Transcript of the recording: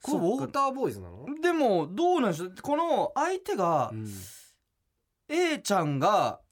こウォータータボーイズなのでもどうなんでしょうこの相手が A ちゃんが